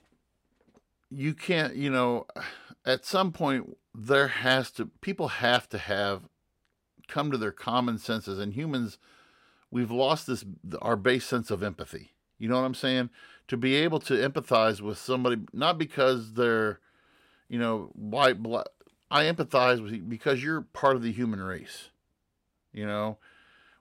you can't you know at some point there has to people have to have come to their common senses and humans we've lost this our base sense of empathy you know what I'm saying? To be able to empathize with somebody, not because they're, you know, white, black. I empathize with you because you're part of the human race. You know,